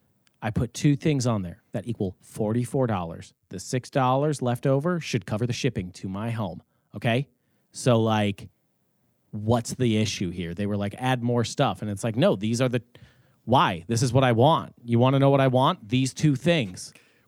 I put two things on there that equal $44. The $6 left over should cover the shipping to my home. Okay. So, like, what's the issue here? They were like, add more stuff. And it's like, no, these are the, why? This is what I want. You want to know what I want? These two things.